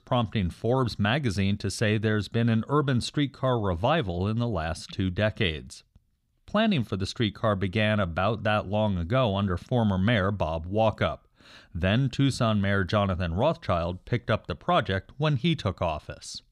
prompting Forbes magazine to say there's been an urban streetcar revival in the last two decades. Planning for the streetcar began about that long ago under former mayor Bob Walkup then tucson mayor jonathan rothschild picked up the project when he took office.